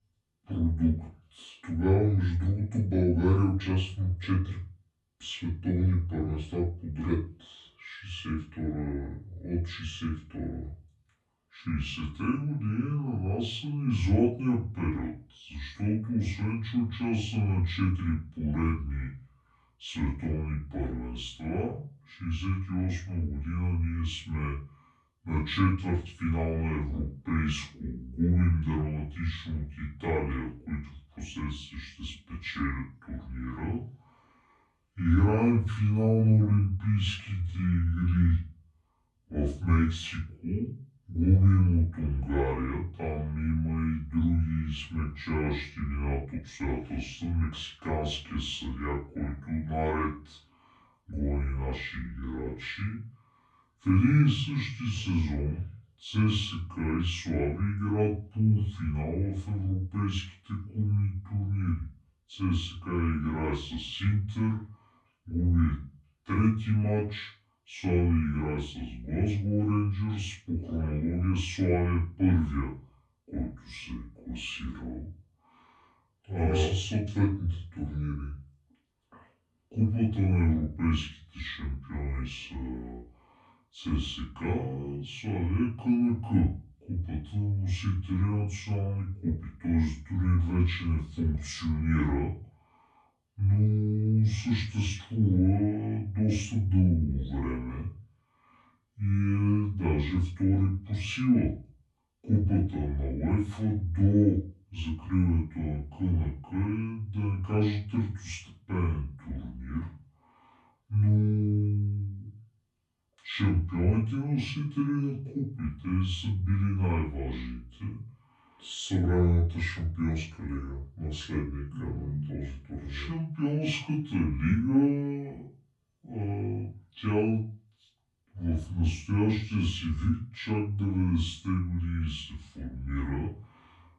продукт. Тогава, между другото, България участва на 4 световни първенства подред 62-ра, от 62 а 60-те години на нас са ни златния период, защото освен, че участва на 4 поредни световни първенства. 68 година ние сме на четвърт финал на европейско. Губим драматично от Италия, които в последствие ще спечелят турнира. Играем финал на Олимпийските игри в Мексико. Губим от Унгария. Там има и други смекчаващи вината обстоятелства. Мексиканския съдя, който наред гони наши играчи. В един и същи сезон ЦСК и Слави играят полуфинал в европейските клубни турнири. ЦСК играе с Интер, губи трети матч, Славия играе с Глазго Рейнджерс, по хронология Славия е първия, който се е класирал. А... Мисля са съответните турнири? Купата на европейските шампиони с ССК, Славия е КНК, купата на носители национални купи. Този турнир вече не функционира, но съществува доста дълго време и е даже втори по сила. Купата на Лефа до закриването на КНК е да не кажа третостепенен турнир, но шампионите носители на купите тези са били най-важните. Съвременната шампионска лига, наследника на този турнир. Шампионската лига, а, тя в настоящия си вид чак 90-те години се формира,